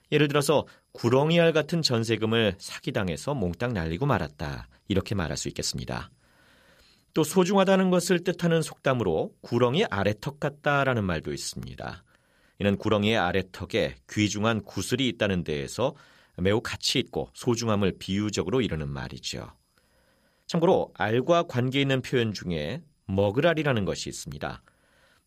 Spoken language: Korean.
예를 들어서 구렁이 알 같은 전세금을 사기당해서 몽땅 날리고 말았다. 이렇게 말할 수 있겠습니다. 또 소중하다는 것을 뜻하는 속담으로 구렁이 아래턱 같다라는 말도 있습니다. 이는 구렁이의 아래턱에 귀중한 구슬이 있다는 데에서 매우 가치 있고 소중함을 비유적으로 이르는 말이죠. 참고로 알과 관계 있는 표현 중에 머그라리라는 것이 있습니다.